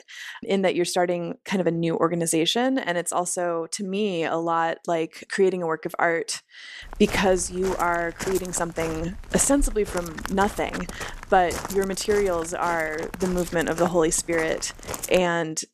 in that you're starting kind of a new organization. And it's also, to me, a lot like creating a work of art because you are creating something ostensibly from nothing, but your materials are the movement of the Holy Spirit and